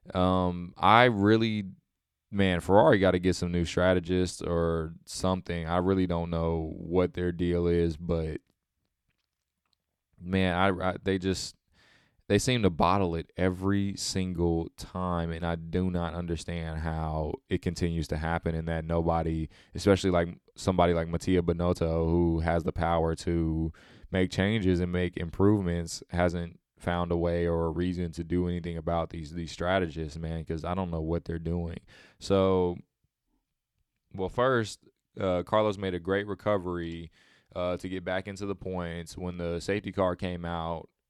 um, i really man ferrari got to get some new strategists or something i really don't know what their deal is but man i, I they just they seem to bottle it every single time, and I do not understand how it continues to happen. And that nobody, especially like somebody like Mattia Bonotto, who has the power to make changes and make improvements, hasn't found a way or a reason to do anything about these these strategists, man. Because I don't know what they're doing. So, well, first, uh, Carlos made a great recovery uh, to get back into the points when the safety car came out.